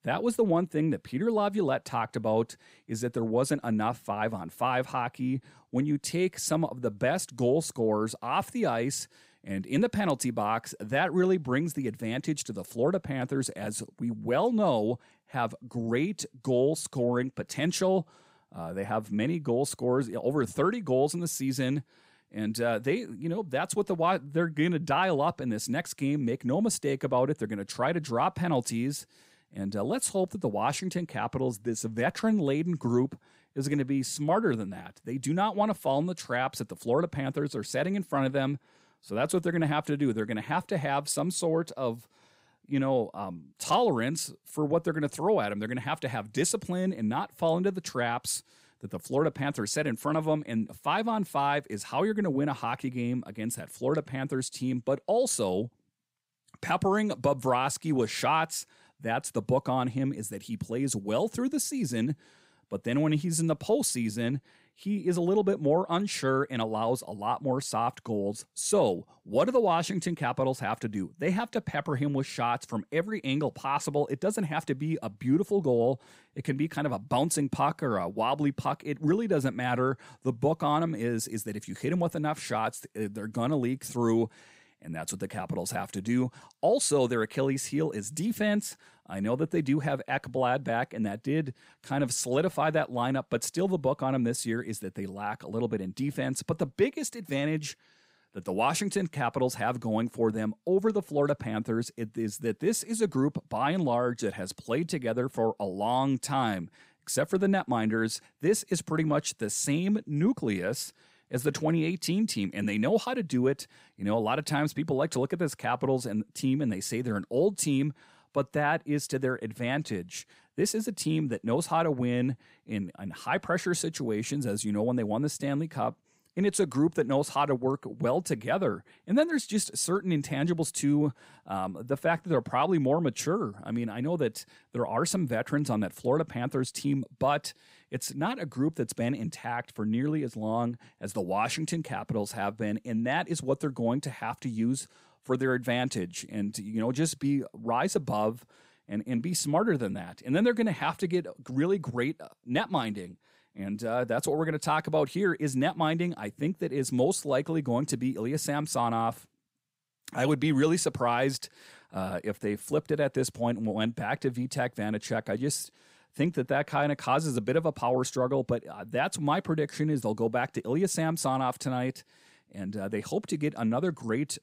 that was the one thing that peter laviolette talked about is that there wasn't enough five-on-five hockey when you take some of the best goal scorers off the ice and in the penalty box that really brings the advantage to the florida panthers as we well know have great goal scoring potential uh, they have many goal scores, over 30 goals in the season and uh, they you know that's what the, they're going to dial up in this next game make no mistake about it they're going to try to draw penalties and uh, let's hope that the washington capitals this veteran-laden group is going to be smarter than that they do not want to fall in the traps that the florida panthers are setting in front of them so that's what they're going to have to do they're going to have to have some sort of you know um, tolerance for what they're going to throw at them they're going to have to have discipline and not fall into the traps that the florida panthers set in front of them and five on five is how you're going to win a hockey game against that florida panthers team but also Peppering Bob Vrosky with shots, that's the book on him, is that he plays well through the season, but then when he's in the postseason, he is a little bit more unsure and allows a lot more soft goals. So what do the Washington Capitals have to do? They have to pepper him with shots from every angle possible. It doesn't have to be a beautiful goal. It can be kind of a bouncing puck or a wobbly puck. It really doesn't matter. The book on him is, is that if you hit him with enough shots, they're going to leak through, and that's what the Capitals have to do. Also, their Achilles heel is defense. I know that they do have Ekblad back, and that did kind of solidify that lineup, but still the book on them this year is that they lack a little bit in defense. But the biggest advantage that the Washington Capitals have going for them over the Florida Panthers is that this is a group, by and large, that has played together for a long time. Except for the Netminders, this is pretty much the same nucleus as the 2018 team and they know how to do it you know a lot of times people like to look at this capitals and team and they say they're an old team but that is to their advantage this is a team that knows how to win in, in high pressure situations as you know when they won the stanley cup and it's a group that knows how to work well together. And then there's just certain intangibles to um, the fact that they're probably more mature. I mean, I know that there are some veterans on that Florida Panthers team, but it's not a group that's been intact for nearly as long as the Washington Capitals have been. And that is what they're going to have to use for their advantage and, you know, just be rise above and, and be smarter than that. And then they're going to have to get really great net minding. And uh, that's what we're going to talk about here. Is net minding? I think that is most likely going to be Ilya Samsonov. I would be really surprised uh, if they flipped it at this point and went back to Vitek Vnukcek. I just think that that kind of causes a bit of a power struggle. But uh, that's my prediction: is they'll go back to Ilya Samsonov tonight, and uh, they hope to get another great